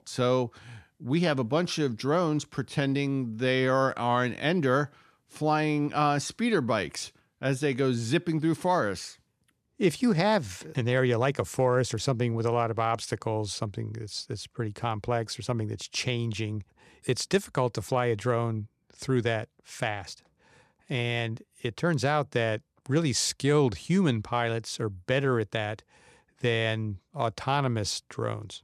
So, we have a bunch of drones pretending they are, are an ender flying uh, speeder bikes as they go zipping through forests. If you have an area like a forest or something with a lot of obstacles, something that's, that's pretty complex or something that's changing, it's difficult to fly a drone through that fast. And it turns out that really skilled human pilots are better at that than autonomous drones